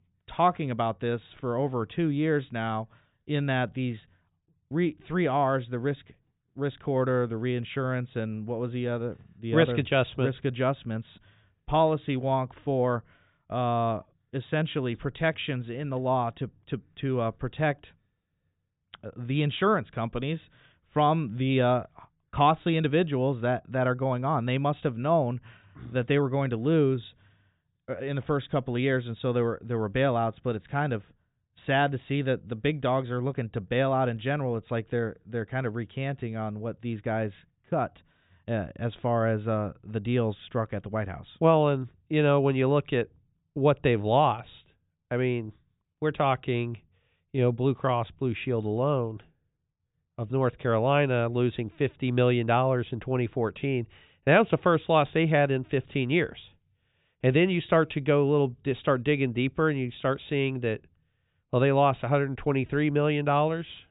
talking about this for over two years now. In that these re- three R's: the risk, risk order, the reinsurance, and what was the other the risk adjustments. Risk adjustments, policy wonk for. Uh, essentially protections in the law to to to uh, protect the insurance companies from the uh, costly individuals that that are going on they must have known that they were going to lose in the first couple of years and so there were there were bailouts but it's kind of sad to see that the big dogs are looking to bail out in general it's like they're they're kind of recanting on what these guys cut uh, as far as uh the deals struck at the white house well and you know when you look at what they've lost. I mean, we're talking, you know, Blue Cross, Blue Shield alone of North Carolina losing $50 million in 2014. And that was the first loss they had in 15 years. And then you start to go a little, start digging deeper and you start seeing that, well, they lost $123 million